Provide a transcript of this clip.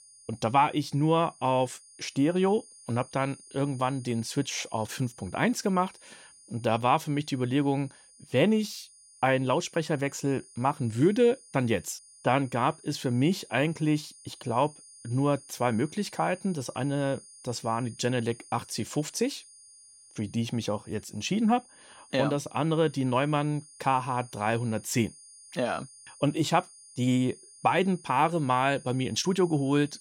Und da war ich nur auf Stereo und habe dann irgendwann den Switch auf 5.1 gemacht und da war für mich die Überlegung, wenn ich einen Lautsprecherwechsel machen würde, dann jetzt. Dann gab es für mich eigentlich, ich glaube, nur zwei Möglichkeiten. Das eine, das waren die Genelec 8050, für die ich mich auch jetzt entschieden habe, ja. und das andere die Neumann KH 310. Ja. Und ich habe die beiden Paare mal bei mir ins Studio geholt